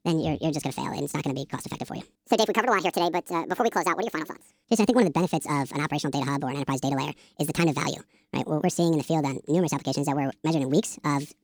then you're, you're just going to fail and it's not going to be cost effective for you. So, Dave, we covered a lot here today, but uh, before we close out, what are your final thoughts? Jason, I think one of the benefits of an operational data hub or an enterprise data layer is the time to value. Right. What we're seeing in the field on numerous applications is that we're measured in weeks of,